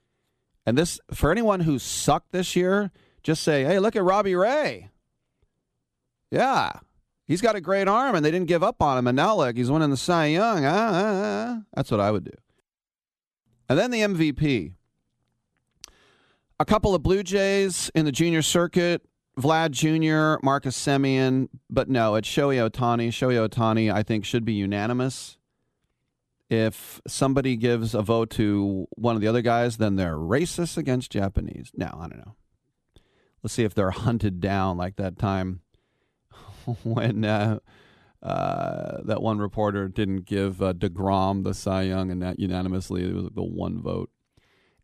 And this, for anyone who sucked this year, just say, hey, look at Robbie Ray. Yeah, he's got a great arm, and they didn't give up on him. And now, look, he's winning the Cy Young. Ah, ah, ah. That's what I would do. And then the MVP a couple of Blue Jays in the junior circuit. Vlad Jr., Marcus Semyon, but no, it's Shoei Otani. Shoei Otani, I think, should be unanimous. If somebody gives a vote to one of the other guys, then they're racist against Japanese. Now, I don't know. Let's see if they're hunted down like that time when uh, uh, that one reporter didn't give uh, DeGrom the Cy Young and that unanimously. It was like the one vote.